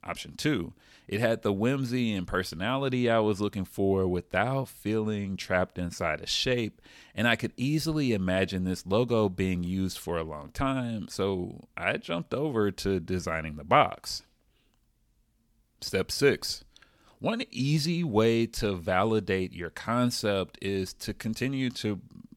Option two, it had the whimsy and personality I was looking for without feeling trapped inside a shape, and I could easily imagine this logo being used for a long time, so I jumped over to designing the box. Step six, one easy way to validate your concept is to continue to.